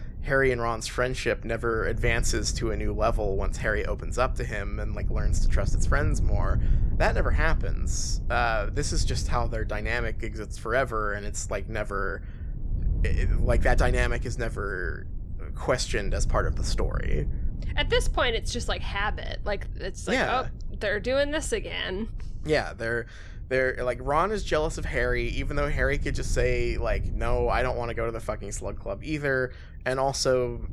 harry and ron's friendship never advances to a new level once harry opens up to him and like learns to trust his friends more that never happens uh, this is just how their dynamic exists forever and it's like never it, like that dynamic is never questioned as part of the story at this point it's just like habit like it's like yeah. oh they're doing this again yeah they're they're like ron is jealous of harry even though harry could just say like no i don't want to go to the fucking slug club either and also